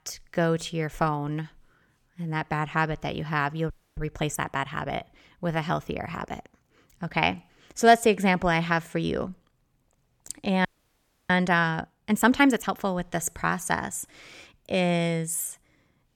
go to your phone and that bad habit that you have. You'll replace that bad habit with a healthier habit. Okay, so that's the example I have for you. And uh, and sometimes it's helpful with this process, is